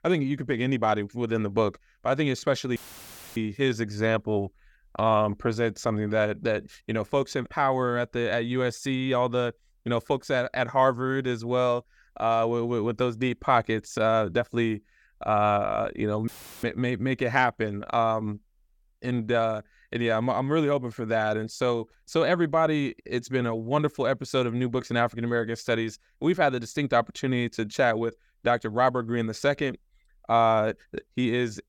I think you could pick anybody within the book, but I think especially his example um, presents something that that you know folks in power at the at USC, all the you know folks at, at Harvard as well, uh, with, with those deep pockets, uh, definitely uh, you know ma- make it happen. Um, and uh, and yeah, I'm I'm really open for that. And so so everybody, it's been a wonderful episode of new books in African American studies. We've had the distinct opportunity to chat with. Dr. Robert Green II. Uh, he is